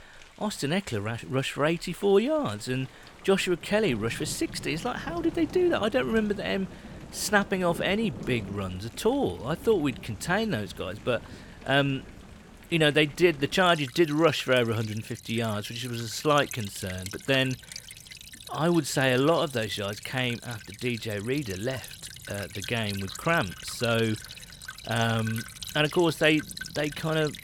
Austin Eckler rushed for 84 yards, and Joshua Kelly rushed for 60. It's like, how did they do that? I don't remember them snapping off any big runs at all. I thought we'd contain those guys, but, um, you know, they did. The Chargers did rush for over 150 yards, which was a slight concern, but then I would say a lot of those yards came after DJ Reader left uh, the game with cramps, so. Um, and of course, they they kind of